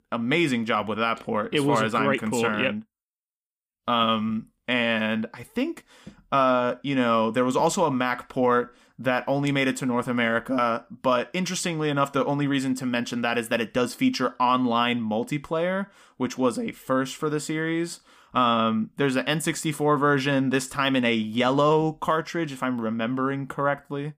amazing job with that port, it as was far a as great I'm concerned. Port, yep. um, and I think. Uh, you know, there was also a Mac port that only made it to North America, but interestingly enough, the only reason to mention that is that it does feature online multiplayer, which was a first for the series. Um there's an N sixty four version, this time in a yellow cartridge, if I'm remembering correctly.